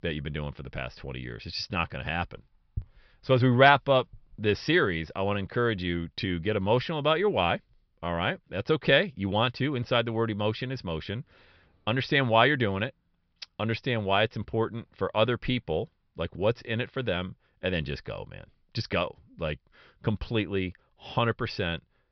that you've been doing for the past 20 years. It's just not going to happen. So as we wrap up, this series, I want to encourage you to get emotional about your why. All right. That's okay. You want to. Inside the word emotion is motion. Understand why you're doing it. Understand why it's important for other people, like what's in it for them. And then just go, man. Just go like completely